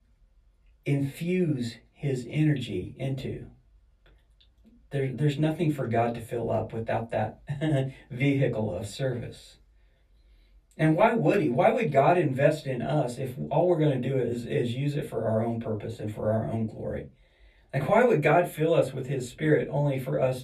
infuse his energy into. There, there's nothing for God to fill up without that vehicle of service. And why would he? Why would God invest in us if all we're going to do is, is use it for our own purpose and for our own glory? Like why would God fill us with his spirit only for us